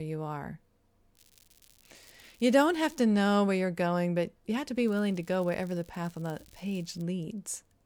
you are. You don't have to know where you're going, but you have to be willing to go wherever the path on the page leads.